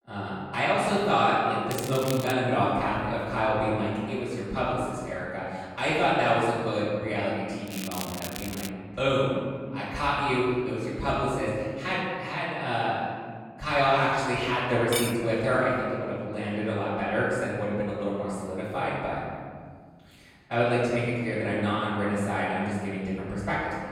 Um, i also thought like the smoking gun of it all of, Kathy, of kyle being like it was your publicist erica i thought that was a good reality tv moment of being like boom i caught you it was your publicist had had uh, kyle actually had the receipts with her i think it would have landed a lot better because then it would have been a little more solidified but i would like to make it clear that i'm not on Rinna's side i'm just giving different perspectives